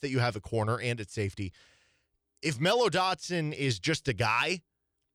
that you have a corner and it's safety. If Melo Dotson is just a guy,